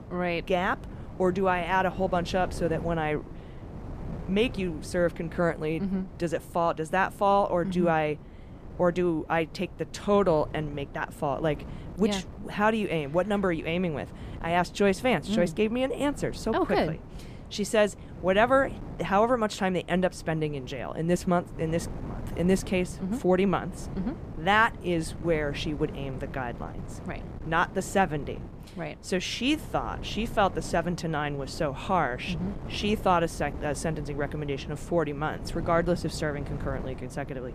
right. gap or do I add a whole bunch up so that when I make you serve concurrently mm-hmm. does it fall does that fall or mm-hmm. do i or do i take the total and make that fall like which yeah. how do you aim what number are you aiming with i asked joyce vance mm. joyce gave me an answer so oh, quickly good she says whatever however much time they end up spending in jail in this month in this month in this case mm-hmm. 40 months mm-hmm. that is where she would aim the guidelines right not the 70 right so she thought she felt the seven to nine was so harsh mm-hmm. she thought a, sec- a sentencing recommendation of 40 months regardless of serving concurrently consecutively